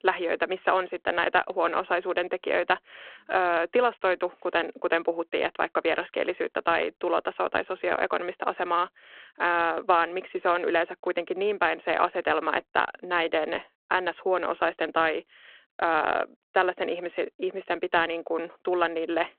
lähiöitä, missä on sitten näitä huono tekijöitä mm. tilastoitu, kuten, kuten puhuttiin, että vaikka vieraskielisyyttä tai tulotasoa tai sosioekonomista asemaa, ä, vaan miksi se on yleensä kuitenkin niin päin se asetelma, että näiden ns. huono tai ä, tällaisten ihmisi- ihmisten pitää niin kuin tulla niille